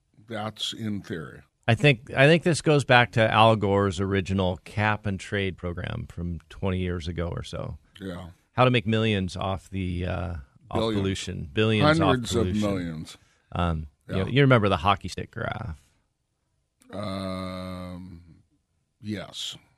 That's in theory. I think I think this goes back to Al Gore's original cap and trade program from 20 years ago or so. Yeah. How to make millions off the uh, off billions. pollution, billions, hundreds off pollution. of millions. Um, yeah. you, know, you remember the hockey stick graph? Um, yes.